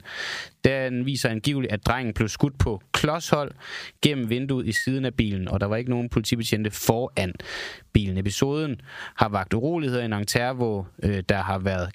den viser angiveligt, at drengen blev skudt på klodshold gennem vinduet i siden af bilen, og der var ikke nogen politibetjente foran bilen. Episoden har vagt urolighed i Nanterre, hvor øh, der har været